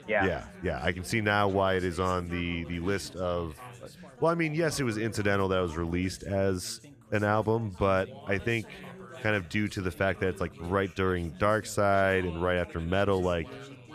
yeah, yeah, yeah. I can see now why it is on the, the list of. Well, I mean, yes, it was incidental that it was released as an album, but I think kind of due to the fact that it's like right during Dark Side and right after Metal, like